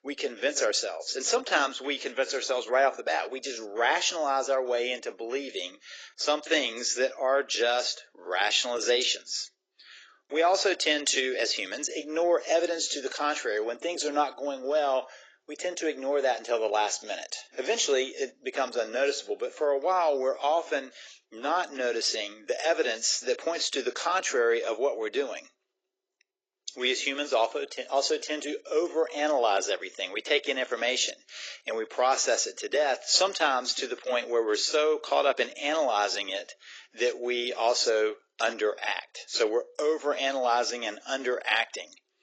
we convince ourselves. And sometimes we convince ourselves right off the bat. We just rationalize our way into believing some things that are just rationalizations. We also tend to, as humans, ignore evidence to the contrary. When things are not going well, we tend to ignore that until the last minute. Eventually it becomes unnoticeable, but for a while we're often not noticing the evidence that points to the contrary of what we're doing. We as humans also tend to overanalyze everything. We take in information and we process it to death, sometimes to the point where we're so caught up in analyzing it that we also underact. So we're overanalyzing and underacting.